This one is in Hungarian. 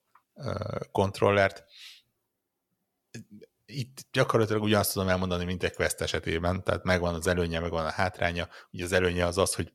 uh, kontrollert itt gyakorlatilag ugyanazt azt tudom elmondani, mint egy quest esetében, tehát megvan az előnye, megvan a hátránya, ugye az előnye az az, hogy